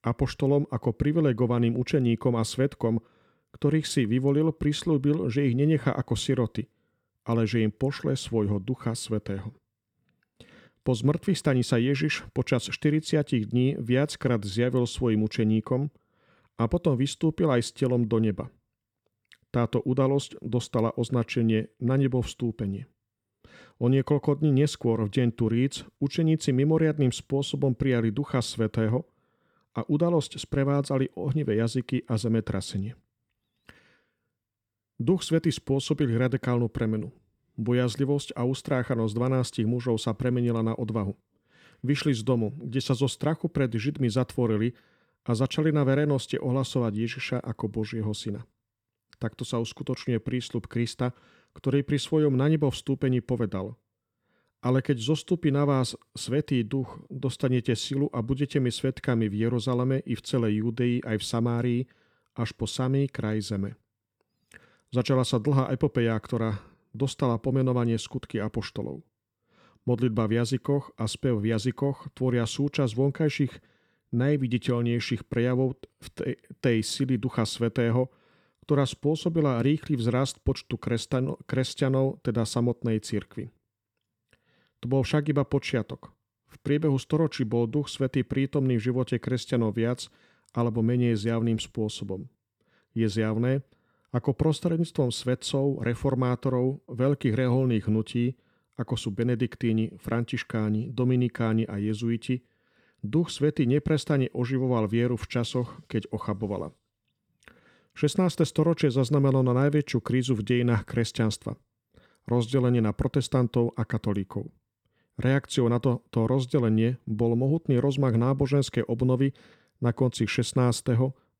Apoštolom ako privilegovaným učeníkom a svetkom, ktorých si vyvolil, prislúbil, že ich nenechá ako siroty, ale že im pošle svojho ducha svetého. Po zmrtvých stani sa Ježiš počas 40 dní viackrát zjavil svojim učeníkom a potom vystúpil aj s telom do neba. Táto udalosť dostala označenie na nebo vstúpenie. O niekoľko dní neskôr v deň Turíc učeníci mimoriadným spôsobom prijali Ducha Svetého a udalosť sprevádzali ohnivé jazyky a zemetrasenie. Duch Svety spôsobil radikálnu premenu. Bojazlivosť a ustráchanosť 12 mužov sa premenila na odvahu. Vyšli z domu, kde sa zo strachu pred Židmi zatvorili a začali na verejnosti ohlasovať Ježiša ako Božieho syna takto sa uskutočňuje prísľub Krista, ktorý pri svojom na nebo vstúpení povedal Ale keď zostupí na vás Svetý Duch, dostanete silu a budete mi svetkami v Jerozaleme i v celej Judei, aj v Samárii, až po samý kraj zeme. Začala sa dlhá epopeja, ktorá dostala pomenovanie skutky apoštolov. Modlitba v jazykoch a spev v jazykoch tvoria súčasť vonkajších najviditeľnejších prejavov v tej, tej sily Ducha Svetého, ktorá spôsobila rýchly vzrast počtu kresťanov, kresťanov teda samotnej cirkvi. To bol však iba počiatok. V priebehu storočí bol duch svätý prítomný v živote kresťanov viac alebo menej zjavným spôsobom. Je zjavné, ako prostredníctvom svetcov, reformátorov, veľkých reholných hnutí, ako sú benediktíni, františkáni, dominikáni a jezuiti, duch svety neprestane oživoval vieru v časoch, keď ochabovala. 16. storočie zaznamenalo na najväčšiu krízu v dejinách kresťanstva rozdelenie na protestantov a katolíkov. Reakciou na to, to rozdelenie bol mohutný rozmach náboženskej obnovy na konci 16.